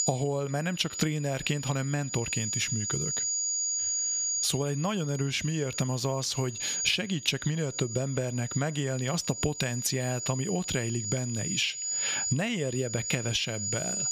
ahol már nem csak trénerként, hanem mentorként is működök. Szóval egy nagyon erős miértem az az, hogy segítsek minél több embernek megélni azt a potenciált, ami ott rejlik benne is. Ne érje be kevesebbel.